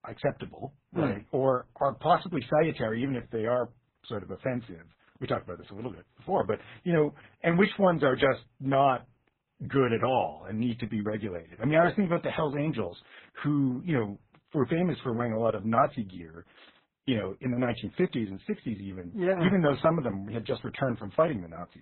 acceptable, right, mm. or are possibly salutary, even if they are sort of offensive we talked about this a little bit before but you know and which ones are just not good at all and need to be regulated i mean i was thinking about the hells angels who you know were famous for wearing a lot of nazi gear you know in the 1950s and 60s even yeah even though some of them had just returned from fighting the